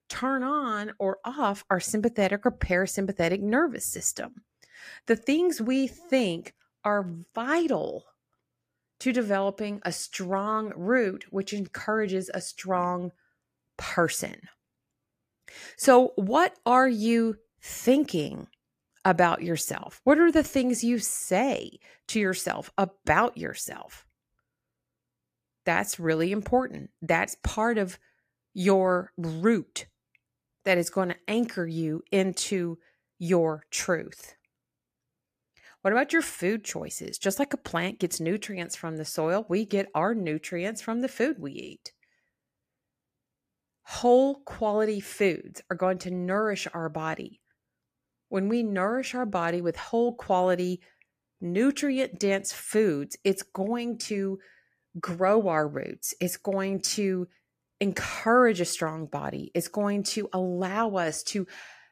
Turn on or off our sympathetic or parasympathetic nervous system. The things we think are vital to developing a strong root, which encourages a strong person. So, what are you thinking about yourself? What are the things you say to yourself about yourself? That's really important. That's part of your root that is going to anchor you into your truth. What about your food choices? Just like a plant gets nutrients from the soil, we get our nutrients from the food we eat. Whole quality foods are going to nourish our body. When we nourish our body with whole quality nutrient dense foods, it's going to grow our roots. It's going to Encourage a strong body is going to allow us to